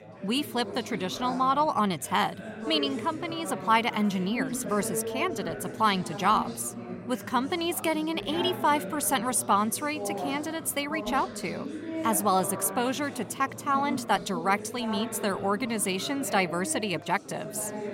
We flip the traditional model on its head, meaning companies apply to engineers versus candidates applying to jobs, with companies getting an 85% response rate to candidates they reach out to. As well as exposure to tech talent that directly meets their organization's diversity objectives,